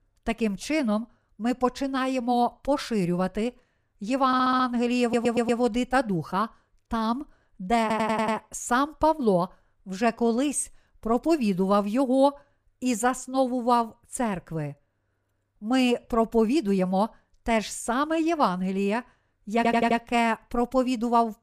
Таким чином, ми починаємо поширювати Євангеліє води та духа там, де сам Павло вже колись проповідував його і засновував церкви. Ми проповідуємо те ж саме Євангеліє, яке проповідував